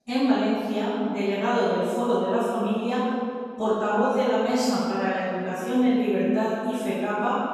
en Valencia, delegado del Foro de la Familia, portavoz de la Mesa para la Educación en Libertad y FECAPA,